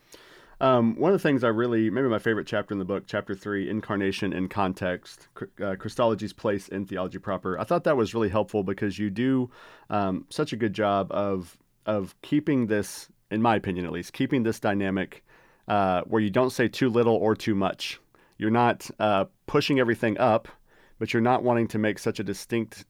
um, one of the things I really maybe my favorite chapter in the book, chapter three, incarnation in context, uh, Christology's place in theology proper. I thought that was really helpful because you do um, such a good job of of keeping this. In my opinion, at least, keeping this dynamic uh, where you don't say too little or too much you're not uh pushing everything up, but you're not wanting to make such a distinct